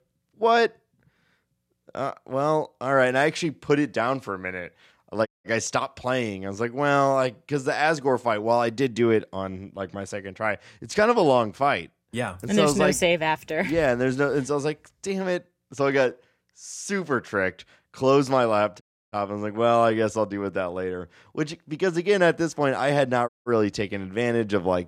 What? Uh, well, all right. And I actually put it down for a minute, like, I stopped playing. I was like, Well, like, because the Asgore fight, while well, I did do it on like my second try, it's kind of a long fight, yeah, and, and there's so no like, save after, yeah, and there's no, and so I was like, Damn it. So I got super tricked. Closed my laptop. I was like, "Well, I guess I'll deal with that later." Which, because again, at this point, I had not really taken advantage of